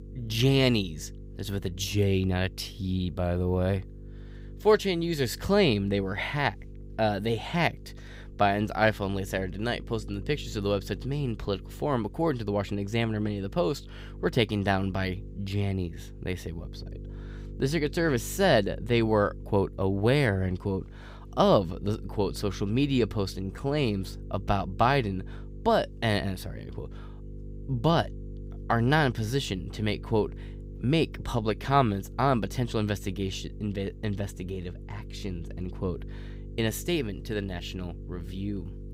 jannies that's with a j not a t by the way fortune users claim they were hacked uh, they hacked biden's iphone late saturday night, posting the pictures of the website's main political forum. according to the washington examiner, many of the posts were taken down by jannie's, they say, website. the secret service said they were, quote, aware, end quote, of the, quote, social media posting claims about biden, but, and, sorry, end quote, but are not in position to make, quote, make public comments on potential investigation, inv- investigative actions, end quote in a statement to the National Review.